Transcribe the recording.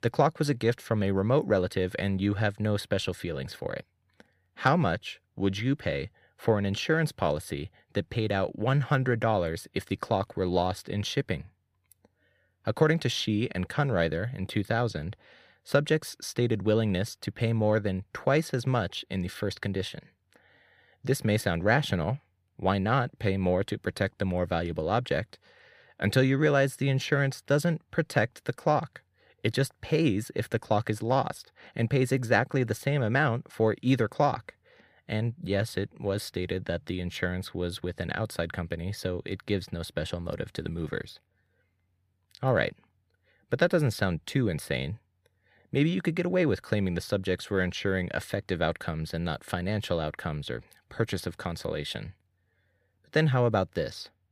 the clock was a gift from a remote relative and you have no special feelings for it. How much would you pay for an insurance policy that paid out one hundred dollars if the clock were lost in shipping? According to She and Cunrither in two thousand, Subjects stated willingness to pay more than twice as much in the first condition. This may sound rational why not pay more to protect the more valuable object? Until you realize the insurance doesn't protect the clock. It just pays if the clock is lost and pays exactly the same amount for either clock. And yes, it was stated that the insurance was with an outside company, so it gives no special motive to the movers. All right, but that doesn't sound too insane. Maybe you could get away with claiming the subjects were ensuring effective outcomes and not financial outcomes or purchase of consolation. But then, how about this?